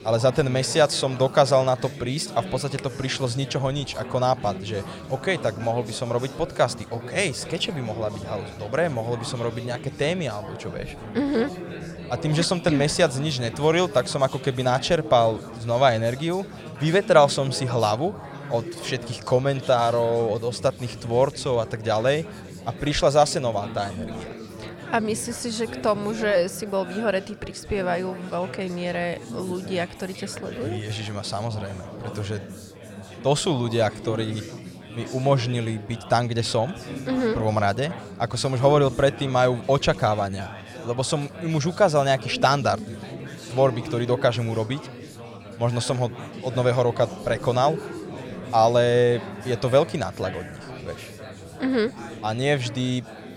Ale za ten mesiac som dokázal na to prísť a v podstate to prišlo z ničoho nič, ako nápad, že OK, tak mohol by som robiť podcasty, OK, skeče by mohla byť, halus, dobre, mohol by som robiť nejaké témy alebo čo vieš. Mm-hmm. A tým, že som ten mesiac nič netvoril, tak som ako keby načerpal znova energiu, vyvetral som si hlavu od všetkých komentárov, od ostatných tvorcov a tak ďalej a prišla zase nová tá energia. A myslíš si, že k tomu, že si bol výhore, prispievajú v veľkej miere ľudia, ktorí ťa sledujú? že ma, samozrejme. Pretože to sú ľudia, ktorí mi umožnili byť tam, kde som mm-hmm. v prvom rade. Ako som už hovoril predtým, majú očakávania lebo som im už ukázal nejaký štandard tvorby, ktorý dokážem urobiť. Možno som ho od nového roka prekonal, ale je to veľký nátlak od nich, vieš. Mm-hmm. A nevždy